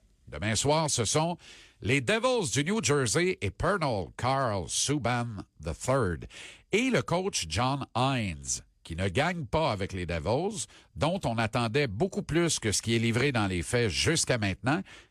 Demain soir, ce sont les Devils du New Jersey et Pernal Carl Subban III. Et le coach John Hines, qui ne gagne pas avec les Devils, dont on attendait beaucoup plus que ce qui est livré dans les faits jusqu'à maintenant,